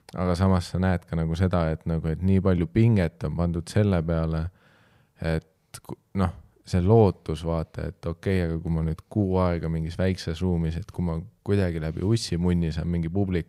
aga samas sa näed ka nagu seda , et nagu , et nii palju pinget on pandud selle peale , et noh , see lootus vaata , et okei okay, , aga kui ma nüüd kuu aega mingis väikses ruumis , et kui ma kuidagi läbi ussimunni saan mingi